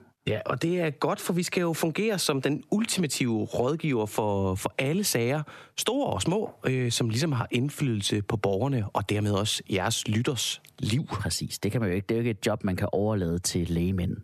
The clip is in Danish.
Ja, og det er godt, for vi skal jo fungere som den ultimative rådgiver for, for alle sager, store og små, øh, som ligesom har indflydelse på borgerne, og dermed også jeres lytters liv. Præcis. Det, kan man jo ikke. det er jo ikke et job, man kan overlade til lægemænd.